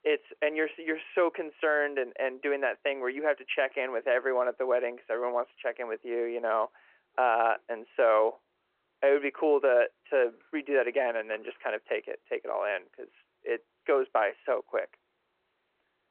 it's, and you're, you're so concerned and, and doing that thing where you have to check in with everyone at the wedding because everyone wants to check in with you, you know? Uh, and so it would be cool to, to redo that again and then just kind of take it take it all in because it goes by so quick.